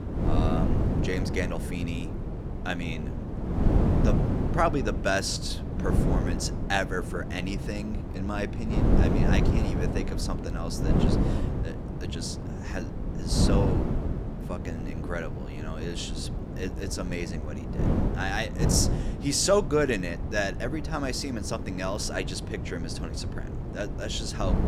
James Gandolfini, I mean, the probably the best performance ever for anything in my opinion I mean I can't even think of something else that just that, that just has is so fucking incredible you know it's just it's amazing what he did I, I, it's, he's so good in it that every time i see him in something else i just picture him as tony soprano that, that's just how